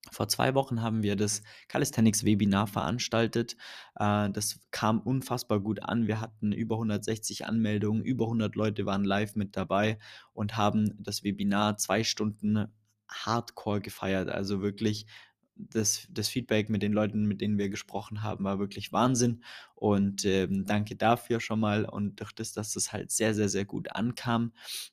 Vor zwei Wochen haben wir das Calisthenics Webinar veranstaltet. Das kam unfassbar gut an. Wir hatten über 160 Anmeldungen, über 100 Leute waren live mit dabei und haben das Webinar zwei Stunden hardcore gefeiert. Also wirklich, das, das Feedback mit den Leuten, mit denen wir gesprochen haben, war wirklich Wahnsinn. Und danke dafür schon mal und durch das, dass das halt sehr, sehr, sehr gut ankam,